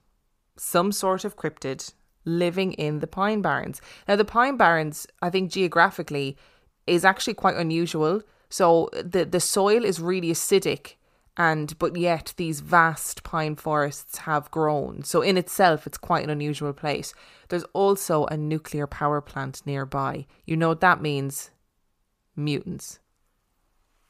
some sort of cryptid living in the pine barrens. Now, the pine barrens, I think geographically, is actually quite unusual. So the the soil is really acidic and but yet these vast pine forests have grown so in itself it's quite an unusual place there's also a nuclear power plant nearby you know what that means mutants